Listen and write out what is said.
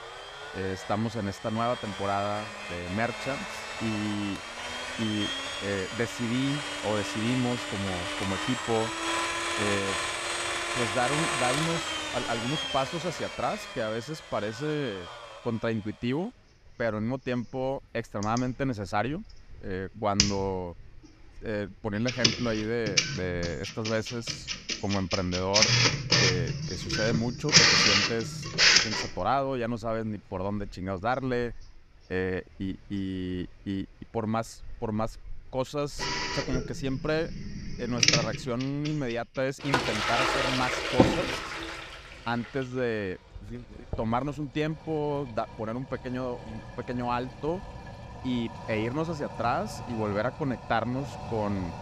Eh, estamos en esta nueva temporada de Merchants y. y eh, decidí o decidimos como, como equipo. Eh, pues dar, un, dar unos. A, algunos pasos hacia atrás que a veces parece contraintuitivo. pero al mismo tiempo extremadamente necesario. Eh, cuando. Eh, poner el ejemplo ahí de, de estas veces como emprendedor que, que sucede mucho, que te sientes, te sientes atorado, ya no sabes ni por dónde chingados darle eh, y, y, y, y por, más, por más cosas, o sea, como que siempre en nuestra reacción inmediata es intentar hacer más cosas antes de sí. eh, tomarnos un tiempo, da, poner un pequeño, un pequeño alto. Y, e irnos hacia atrás y volver a conectarnos con